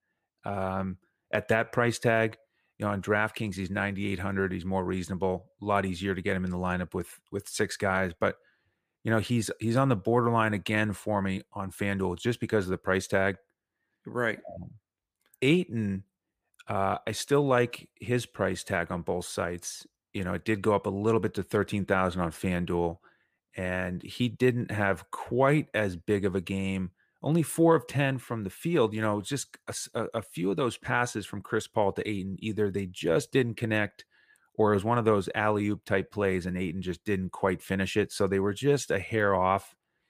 um, at that price tag on you know, draftkings he's 9800 he's more reasonable a lot easier to get him in the lineup with with six guys but you know he's he's on the borderline again for me on fanduel just because of the price tag right um, ayton uh i still like his price tag on both sites. you know it did go up a little bit to 13000 on fanduel and he didn't have quite as big of a game only four of ten from the field. You know, just a, a few of those passes from Chris Paul to Ayton, Either they just didn't connect, or it was one of those alleyoop type plays, and Ayton just didn't quite finish it. So they were just a hair off